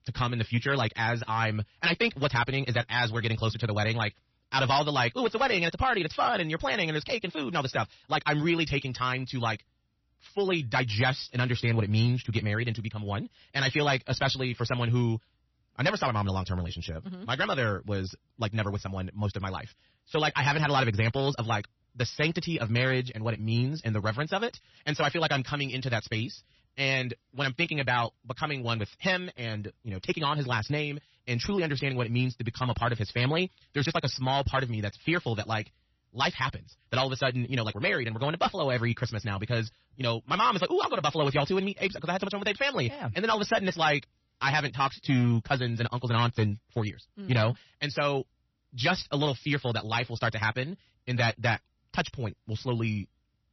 to come in the future. Like as I'm, and I think what's happening is that as we're getting closer to the wedding, like, out of all the like, oh, it's a wedding and it's a party and it's fun and you're planning and there's cake and food and all this stuff. Like I'm really taking time to like. Fully digest and understand what it means to get married and to become one. And I feel like, especially for someone who I never saw my mom in a long term relationship, mm-hmm. my grandmother was like never with someone most of my life. So, like, I haven't had a lot of examples of like the sanctity of marriage and what it means and the reverence of it. And so, I feel like I'm coming into that space. And when I'm thinking about, Becoming one with him and, you know, taking on his last name and truly understanding what it means to become a part of his family. There's just like a small part of me that's fearful that like life happens. That all of a sudden, you know, like we're married and we're going to Buffalo every Christmas now because, you know, my mom is like, Oh, I'll go to Buffalo with y'all too and meet Apes because I had so much fun with Ape's family. Yeah. And then all of a sudden it's like I haven't talked to cousins and uncles and aunts and Four years, mm-hmm. you know, and so just a little fearful that life will start to happen, and that that touch point will slowly